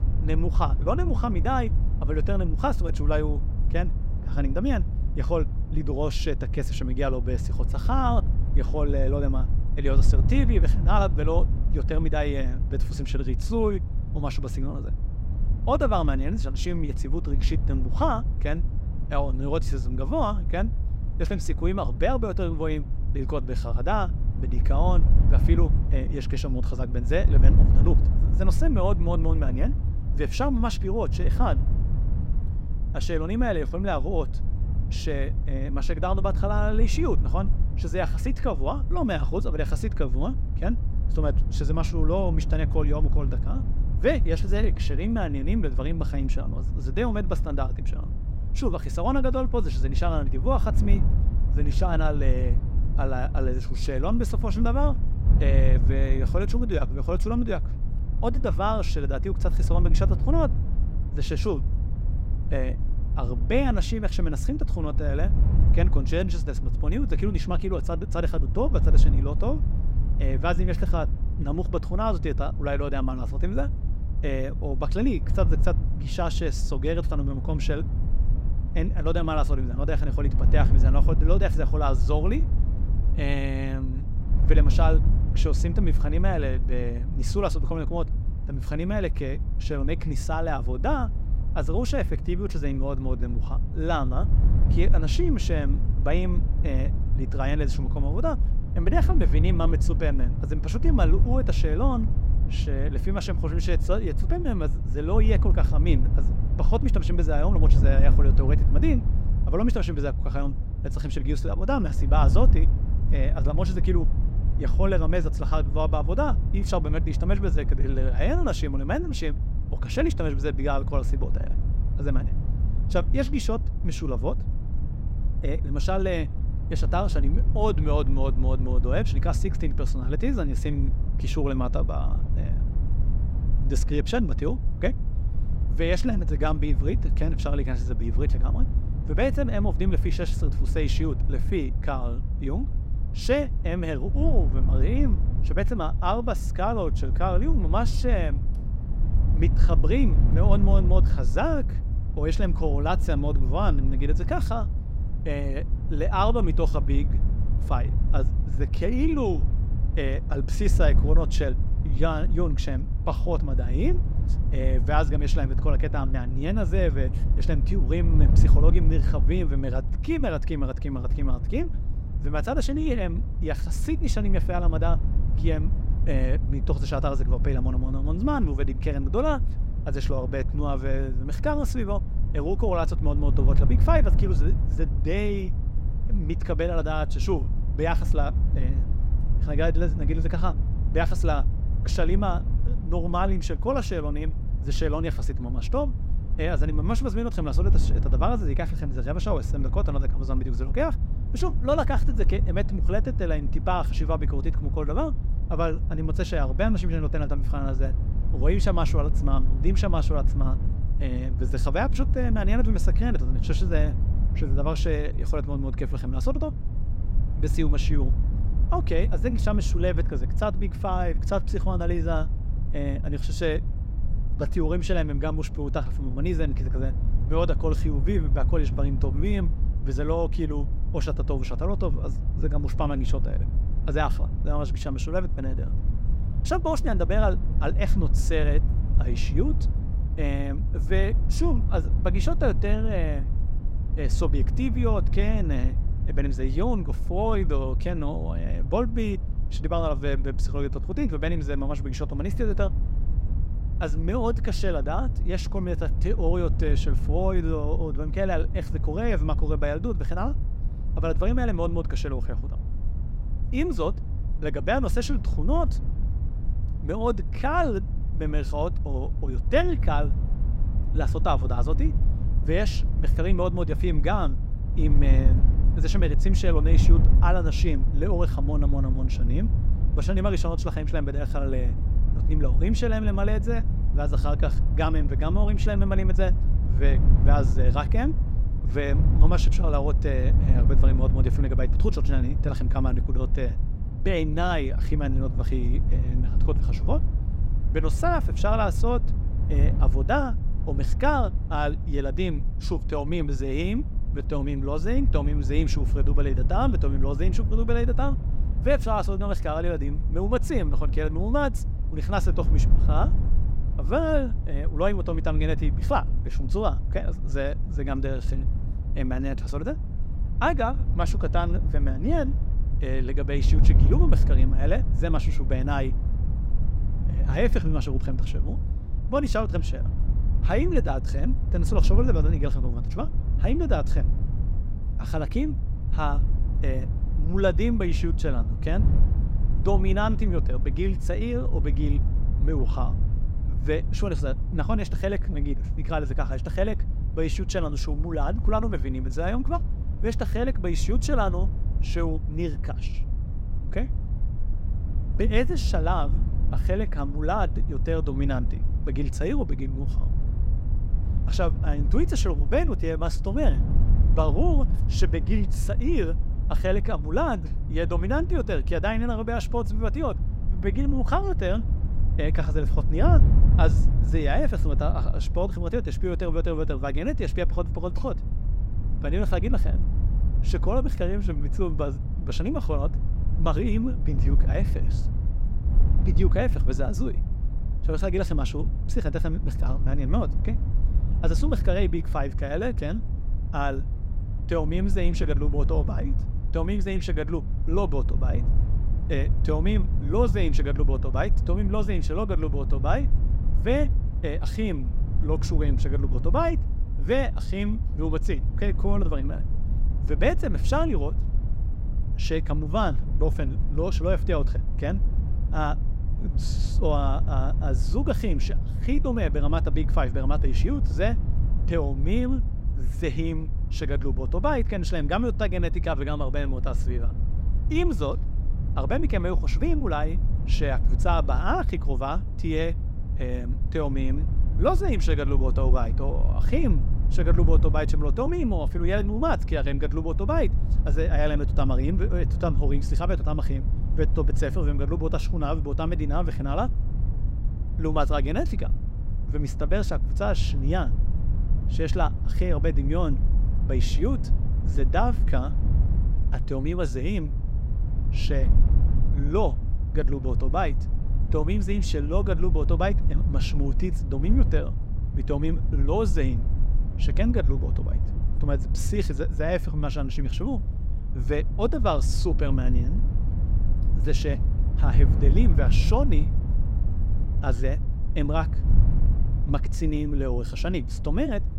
נמוכה. לא נמוכה מדי, אבל יותר נמוכה, זאת כן, אומר לדרוש את הכסף שמגיע לו בשיחות שכר, יכול, לא יודע מה, להיות אסרטיבי וכן הלאה, ולא יותר מדי בדפוסים של ריצוי או משהו בסגנון הזה. עוד דבר מעניין, זה שאנשים עם יציבות רגשית נמוכה, כן, נוירוטיסיזם גבוה, כן, יש להם סיכויים הרבה הרבה יותר גבוהים ללכות בחרדה, בדיכאון, ואפילו אה, יש קשר מאוד חזק בין זה לבין אובדנות. זה נושא מאוד מאוד מאוד מעניין, ואפשר ממש לראות שאחד, השאלונים האלה יכולים לעבוד שמה uh, שהגדרנו בהתחלה על אישיות, נכון? שזה יחסית קבוע, לא 100 אחוז, אבל יחסית קבוע, כן? זאת אומרת, שזה משהו לא משתנה כל יום או כל דקה, ויש לזה הקשרים מעניינים לדברים בחיים שלנו, אז זה די עומד בסטנדרטים שלנו. שוב, החיסרון הגדול פה זה שזה נשאר על דיווח עצמי, זה נשאר על, על, על, על איזשהו שאלון בסופו של דבר, uh, ויכול להיות שהוא מדויק ויכול להיות שהוא לא מדויק. עוד דבר שלדעתי הוא קצת חיסרון בגישת התכונות, זה ששוב, uh, הרבה אנשים, איך שמנסחים את התכונות האלה, כן, קונצ'נג'סט, מצפוניות, זה כאילו נשמע כאילו הצד אחד הוא טוב, הצד השני לא טוב, ואז אם יש לך נמוך בתכונה הזאת, אתה אולי לא יודע מה לעשות עם זה, או בכללי, קצת זה קצת גישה שסוגרת אותנו במקום של, אני לא יודע מה לעשות עם זה, אני לא יודע איך אני יכול להתפתח מזה, אני לא יודע איך זה יכול לעזור לי. ולמשל, כשעושים את המבחנים האלה, ניסו לעשות בכל מיני מקומות את המבחנים האלה כשל כניסה לעבודה, אז ראו שהאפקטיביות של זה היא מאוד מאוד נמוכה. למה? כי אנשים שהם באים אה, להתראיין לאיזשהו מקום עבודה, הם בדרך כלל מבינים מה מצופה מהם. אז הם פשוטים מלאו את השאלון, שלפי מה שהם חושבים שיצופה מהם, אז זה לא יהיה כל כך אמין. אז פחות משתמשים בזה היום, למרות שזה היה יכול להיות תיאורטית מדהים, אבל לא משתמשים בזה כל כך היום לצרכים של גיוס לעבודה, מהסיבה הזאתי. אה, אז למרות שזה כאילו יכול לרמז הצלחה גבוהה בעבודה, אי אפשר באמת להשתמש בזה כדי לראיין אנשים או למאן אנשים. או קשה להשתמש בזה בגלל כל הסיבות האלה. אז זה מעניין. עכשיו, יש גישות משולבות. אה, למשל, אה, יש אתר שאני מאוד מאוד מאוד מאוד מאוד אוהב, שנקרא 16 פרסונליטיז, אני אשים קישור למטה ב-Description, אה, בתיאור, אוקיי? ויש להם את זה גם בעברית, כן, אפשר להיכנס לזה בעברית לגמרי. ובעצם הם עובדים לפי 16 דפוסי אישיות, לפי קארל יונג, שהם הראו ומראים שבעצם הארבע סקלות של קארל יונג ממש... מתחברים מאוד מאוד מאוד חזק, או יש להם קורולציה מאוד גבוהה, נגיד את זה ככה, אה, לארבע מתוך הביג פייל. אז זה כאילו אה, על בסיס העקרונות של יונג שהם פחות מדעיים, אה, ואז גם יש להם את כל הקטע המעניין הזה, ויש להם תיאורים פסיכולוגיים נרחבים ומרתקים, מרתקים, מרתקים, מרתקים, מרתקים. ומהצד השני הם יחסית נשענים יפה על המדע, כי הם... Uh, מתוך זה שהאתר הזה כבר פייל המון, המון המון המון זמן, ועובד עם קרן גדולה, אז יש לו הרבה תנועה ומחקר סביבו, הראו קורולציות מאוד מאוד טובות לביג פייב, אז כאילו זה, זה די מתקבל על הדעת ששוב, ביחס ל... איך uh, נגיד לזה ככה? ביחס לכשלים הנורמליים של כל השאלונים, זה שאלון יפסית ממש טוב. Uh, אז אני ממש מזמין אתכם לעשות את, את הדבר הזה, זה ייקח לכם לזה שבע שעות, או עשרים דקות, אני לא יודע כמה זמן בדיוק זה לוקח, ושוב, לא לקחת את זה כאמת מוחלטת, אלא עם טיפה חשיבה ביקורתית כמו כל דבר. אבל אני מוצא שהרבה אנשים שאני נותן על את המבחן הזה, רואים שם משהו על עצמם, לומדים שם משהו על עצמם, אה, וזו חוויה פשוט אה, מעניינת ומסקרנת, אז אני חושב שזה, שזה דבר שיכול להיות מאוד מאוד כיף לכם לעשות אותו בסיום השיעור. אוקיי, אז זו גישה משולבת כזה, קצת ביג פייב, קצת פסיכואנליזה. אה, אני חושב שבתיאורים שלהם הם גם מושפעו תחת הפומניזם, כי זה כזה מאוד הכל חיובי, ובהכל יש דברים טובים, וזה לא כאילו או שאתה טוב או שאתה לא טוב, אז זה גם מושפע מהגישות האלה. אז זה עפה, זה ממש גישה משולבת ונהדרת. עכשיו בואו שנייה נדבר על, על איך נוצרת האישיות, ושוב, אז בגישות היותר אה, אה, סובייקטיביות, כן, אה, אה, בין אם זה יונג או פרויד, או כן, או אה, בולבי, שדיברנו עליו בפסיכולוגיה פתחותית, ובין אם זה ממש בגישות הומניסטיות יותר, אז מאוד קשה לדעת, יש כל מיני תיאוריות אה, של פרויד, או, או דברים כאלה, על איך זה קורה, ומה קורה בילדות, וכן הלאה, אבל הדברים האלה מאוד מאוד, מאוד קשה להוכיח אותם. עם זאת, לגבי הנושא של תכונות, מאוד קל, במירכאות, או, או יותר קל, לעשות את העבודה הזאת. ויש מחקרים מאוד מאוד יפים גם עם איזה אה, שהם מריצים שאלוני אישיות על אנשים לאורך המון המון המון שנים. בשנים הראשונות של החיים שלהם בדרך כלל נותנים להורים שלהם למלא את זה, ואז אחר כך גם הם וגם ההורים שלהם ממלאים את זה, ו, ואז אה, רק הם. וממש אפשר להראות uh, הרבה דברים מאוד מאוד יפים לגבי ההתפתחות, שלוש yeah. דקות שאני אתן לכם כמה נקודות uh, בעיניי הכי מעניינות והכי uh, מעדכות וחשובות. בנוסף, אפשר לעשות uh, עבודה או מחקר על ילדים, שוב, תאומים זהים ותאומים לא זהים, תאומים זהים שהופרדו בלידתם ותאומים לא זהים שהופרדו בלידתם, ואפשר לעשות גם מחקר על ילדים מאומצים, נכון? כי ילד מאומץ, הוא נכנס לתוך משפחה. אבל אה, הוא לא עם אותו מטעם גנטי בכלל, בשום צורה, אוקיי? אז זה, זה גם דרך מעניינת לעשות את זה. אגב, משהו קטן ומעניין אה, לגבי אישיות שגילו במסקרים האלה, זה משהו שהוא בעיניי אה, ההפך ממה שרובכם תחשבו. בואו נשאל אתכם שאל. האם לדעתכם, תנסו לחשוב על זה ואז אני אגיע לכם במובן התשובה, האם לדעתכם החלקים המולדים באישיות שלנו, כן? דומיננטים יותר, בגיל צעיר או בגיל מאוחר? ושוב, נכון, יש את החלק, נגיד, נקרא לזה ככה, יש את החלק באישיות שלנו שהוא מולד, כולנו מבינים את זה היום כבר, ויש את החלק באישיות שלנו שהוא נרכש, אוקיי? Okay? באיזה שלב החלק המולד יותר דומיננטי, בגיל צעיר או בגיל מאוחר? עכשיו, האינטואיציה של רובנו תהיה, מה זאת אומרת? ברור שבגיל צעיר החלק המולד יהיה דומיננטי יותר, כי עדיין אין הרבה השפעות סביבתיות, ובגיל מאוחר יותר, אה, ככה זה לפחות נראה, אז זה יהיה אפס, זאת אומרת, Yoda... ההשפעות החברתיות ישפיעו יותר ויותר ויותר, והגנטי ישפיע פחות ופחות ופחות. ואני הולך להגיד לכם שכל המחקרים שביצעו בשנים האחרונות מראים בדיוק האפס. בדיוק ההפך, וזה הזוי. עכשיו אני רוצה להגיד לכם משהו, פסיכונטסם מחקר מעניין מאוד, אוקיי? אז עשו מחקרי ביג פייב כאלה, כן? על תאומים זהים שגדלו באותו בית, תאומים זהים שגדלו לא באותו בית, תאומים לא זהים שגדלו באותו בית, תאומים לא זהים שלא גדלו באות ואחים לא קשורים שגדלו באותו בית, ואחים מאובצים, אוקיי? Okay? כל הדברים האלה. ובעצם אפשר לראות שכמובן, באופן לא, שלא יפתיע אתכם, כן? ה- או הזוג ה- ה- ה- אחים שהכי דומה ברמת הביג פייב, ברמת האישיות, זה תאומים זהים שגדלו באותו בית, כן? יש להם גם מאותה גנטיקה וגם הרבה מאותה סביבה. עם זאת, הרבה מכם היו חושבים אולי שהקבוצה הבאה הכי קרובה תהיה... תאומים לא זהים שגדלו באותו בית, או אחים שגדלו באותו בית שהם לא תאומים, או אפילו ילד מאומץ, כי הרי הם גדלו באותו בית. אז היה להם את אותם ערים, את אותם הורים, סליחה, ואת אותם אחים, ואת אותו בית ספר, והם גדלו באותה שכונה ובאותה מדינה וכן הלאה, לעומת הגנטיקה. ומסתבר שהקבוצה השנייה שיש לה הכי הרבה דמיון באישיות, זה דווקא התאומים הזהים שלא גדלו באותו בית. תאומים זהים שלא גדלו באותו בית הם משמעותית דומים יותר מתאומים לא זהים שכן גדלו באותו בית. זאת אומרת, זה פסיכי, זה, זה ההפך ממה שאנשים יחשבו. ועוד דבר סופר מעניין זה שההבדלים והשוני הזה הם רק מקצינים לאורך השנים. זאת אומרת,